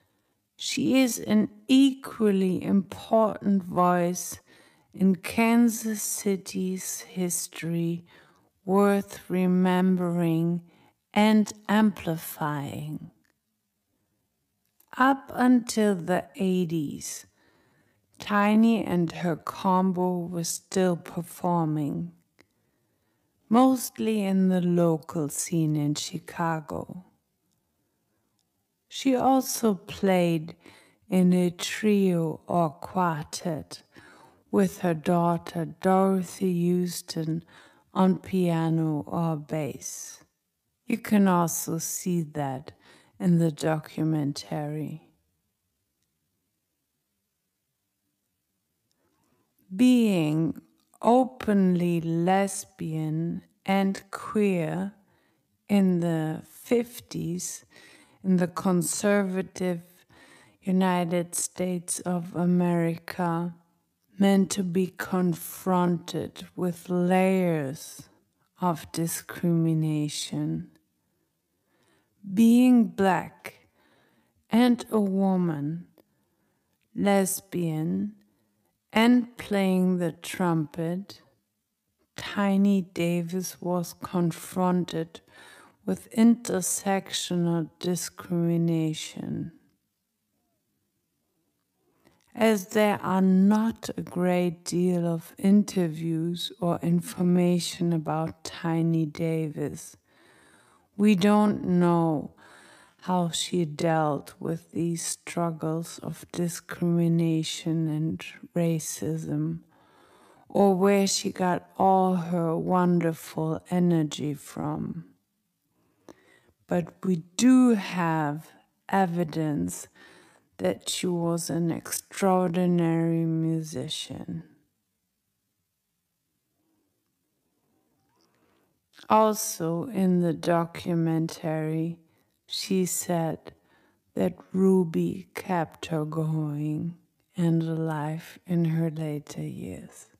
she is an equally important voice in kansas city's history worth remembering and amplifying up until the 80s tiny and her combo were still performing mostly in the local scene in chicago she also played in a trio or quartet with her daughter Dorothy Houston on piano or bass. You can also see that in the documentary. Being openly lesbian and queer in the 50s in the conservative United States of America meant to be confronted with layers of discrimination. Being black and a woman, lesbian and playing the trumpet. Tiny Davis was confronted with intersectional discrimination. As there are not a great deal of interviews or information about Tiny Davis, we don't know how she dealt with these struggles of discrimination and racism, or where she got all her wonderful energy from. But we do have evidence that she was an extraordinary musician. Also, in the documentary, she said, that Ruby kept her going and alive in her later years.